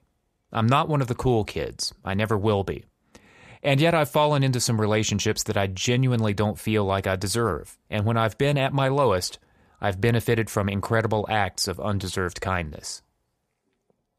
I'm not one of the cool kids. I never will be. And yet I've fallen into some relationships that I genuinely don't feel like I deserve. And when I've been at my lowest, I've benefited from incredible acts of undeserved kindness.